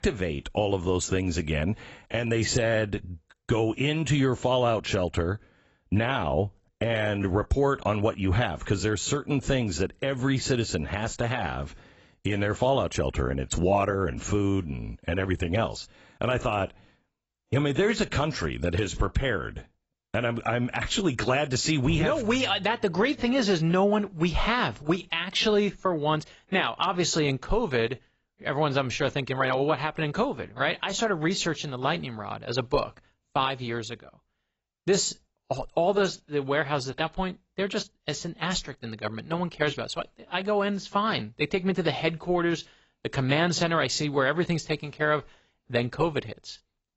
all of those things again, and they said go into your fallout shelter now and report on what you have because there are certain things that every citizen has to have in their fallout shelter, and it's water and food and and everything else. And I thought, I mean, there's a country that has prepared. And I'm I'm actually glad to see we have no we uh, that the great thing is is no one we have we actually for once now obviously in COVID everyone's I'm sure thinking right now well what happened in COVID right I started researching the lightning rod as a book five years ago this all, all those the warehouses at that point they're just it's an asterisk in the government no one cares about it. so I, I go in it's fine they take me to the headquarters the command center I see where everything's taken care of then COVID hits